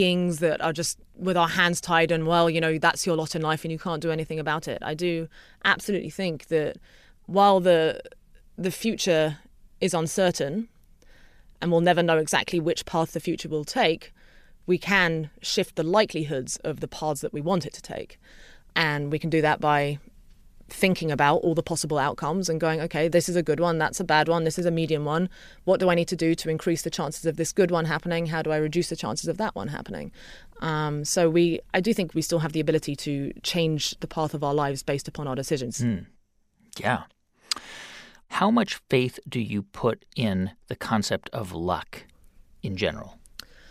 that are just with our hands tied and well, you know that's your lot in life and you can't do anything about it. I do absolutely think that while the the future is uncertain and we'll never know exactly which path the future will take, we can shift the likelihoods of the paths that we want it to take, and we can do that by. Thinking about all the possible outcomes and going, okay, this is a good one, that's a bad one, this is a medium one. What do I need to do to increase the chances of this good one happening? How do I reduce the chances of that one happening? Um, so we, I do think we still have the ability to change the path of our lives based upon our decisions. Mm. Yeah. How much faith do you put in the concept of luck, in general?